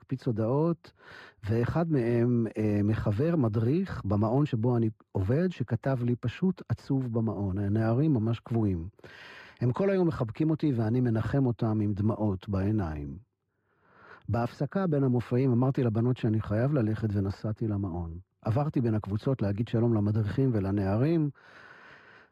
הודעות, ואחד מהם אה, מחבר, מדריך, במעון שבו אני עובד, שכתב לי פשוט עצוב במעון. הנערים ממש קבועים. הם כל היום מחבקים אותי ואני מנחם אותם עם דמעות בעיניים. בהפסקה בין המופעים אמרתי לבנות שאני חייב ללכת ונסעתי למעון. עברתי בין הקבוצות להגיד שלום למדריכים ולנערים.